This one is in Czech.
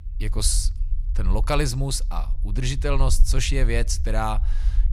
jako s- ten lokalismus a udržitelnost, což je věc, která